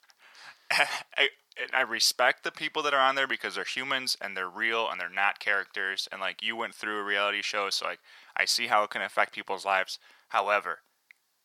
and, I, and I respect the people that are on there because they're humans and they're real and they're not characters and like you went through a reality show so like I see how it can affect people's lives. However,